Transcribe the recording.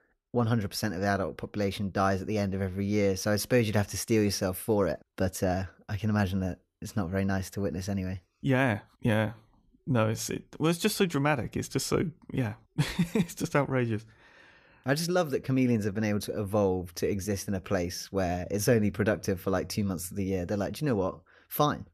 100% of the adult population dies at the end of every year. So I suppose you'd have to steel yourself for it. But uh, I can imagine that it's not very nice to witness anyway. Yeah, yeah. No, it's, it, well, it's just so dramatic. It's just so, yeah, it's just outrageous. I just love that chameleons have been able to evolve to exist in a place where it's only productive for like two months of the year. They're like, Do you know what? Fine,